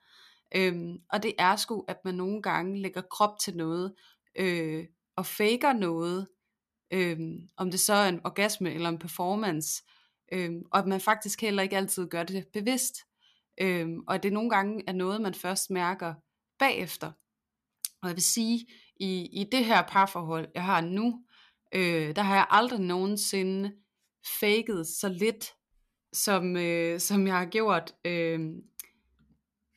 øhm, og det er sgu, at man nogle gange lægger krop til noget, øh, og faker noget, øh, om det så er en orgasme eller en performance, Øhm, og at man faktisk heller ikke altid gør det bevidst. Øhm, og at det nogle gange er noget, man først mærker bagefter. Og jeg vil sige, i, i det her parforhold, jeg har nu, øh, der har jeg aldrig nogensinde faked så lidt, som, øh, som jeg har gjort.